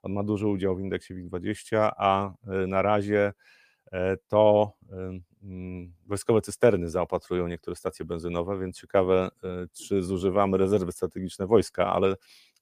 On ma duży udział w indeksie WIG-20, a na razie to wojskowe cysterny zaopatrują niektóre stacje benzynowe. więc ciekawe, czy zużywamy rezerwy strategiczne wojska, ale